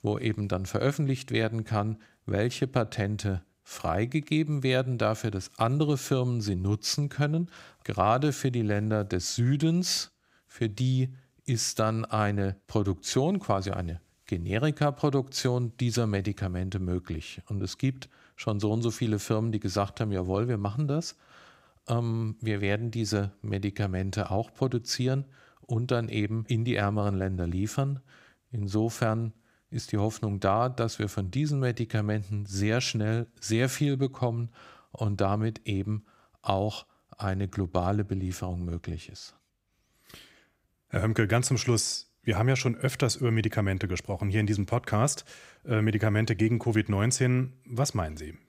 wo eben dann veröffentlicht werden kann, welche Patente freigegeben werden, dafür, dass andere Firmen sie nutzen können. Gerade für die Länder des Südens, für die ist dann eine Produktion, quasi eine Generikaproduktion dieser Medikamente möglich. Und es gibt schon so und so viele Firmen, die gesagt haben: Jawohl, wir machen das. Wir werden diese Medikamente auch produzieren. Und dann eben in die ärmeren Länder liefern. Insofern ist die Hoffnung da, dass wir von diesen Medikamenten sehr schnell sehr viel bekommen und damit eben auch eine globale Belieferung möglich ist. Herr Hömke, ganz zum Schluss. Wir haben ja schon öfters über Medikamente gesprochen hier in diesem Podcast. Medikamente gegen Covid-19. Was meinen Sie?